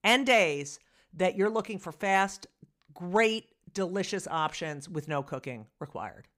and days that you're looking for fast, great, delicious options with no cooking required.